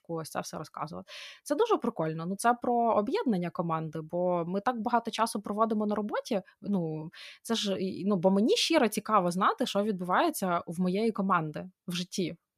ось це все розказував. Це дуже прикольно. Ну, це про об'єднання команди, бо ми так багато часу проводимо на роботі. Ну це ж ну, бо мені щиро цікаво знати, що відбувається в моєї команди в житті.